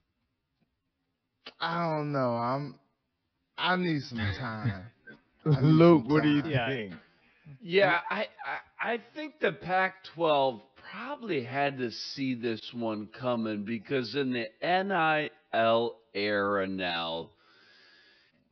I don't know, I'm I need some time. Need Luke, some time. what do you think? Yeah, I I think the Pac twelve probably had to see this one coming because in the NIL era now,